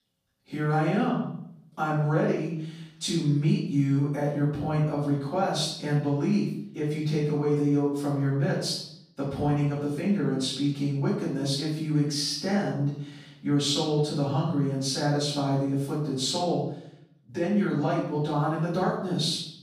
Here I am. I'm ready to meet you at your point of request and belief. If you take away the yoke from your midst, the pointing of the finger and speaking wickedness, if you extend your soul to the hungry and satisfy the afflicted soul, then your light will dawn in the darkness.